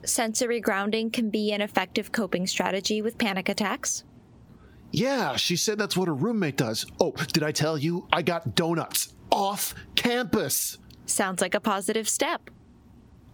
sensory grounding can be an effective coping strategy with panic attacks yeah she said that's what her roommate does oh did i tell you i got donuts off campus sounds like a positive step